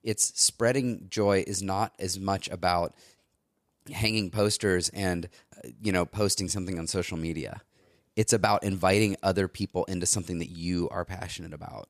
it's spreading joy is not as much about hanging posters and you know posting something on social media it's about inviting other people into something that you are passionate about